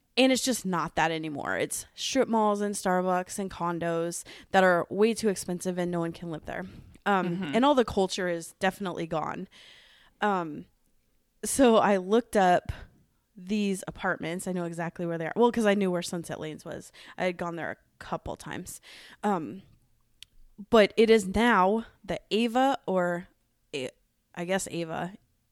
And it's just not that anymore. It's strip malls and Starbucks and condos that are way too expensive and no one can live there. Um, mm-hmm. and all the culture is definitely gone. Um, so I looked up these apartments. I know exactly where they are. Well, because I knew where Sunset Lanes was. I had gone there a couple times. Um, but it is now the Ava or a- I guess Ava